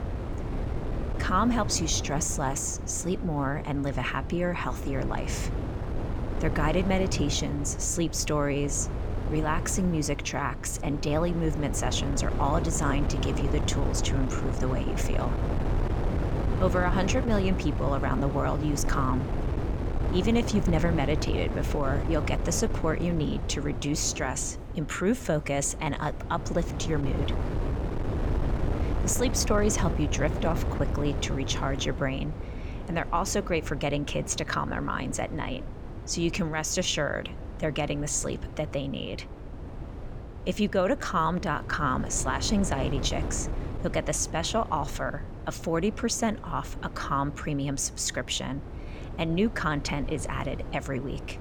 Calm helps you stress less, sleep more, and live a happier, healthier life. Their guided meditations, sleep stories, relaxing music tracks, and daily movement sessions are all designed to give you the tools to improve the way you feel. Over 100 million people around the world use Calm. Even if you've never meditated before, you'll get the support you need to reduce stress, improve focus, and up- uplift your mood. The sleep stories help you drift off quickly to recharge your brain, and they're also great for getting kids to calm their minds at night. So you can rest assured they're getting the sleep that they need. If you go to calm.com/slash anxiety chicks, you'll get the special offer of 40% off a calm premium subscription, and new content is added every week.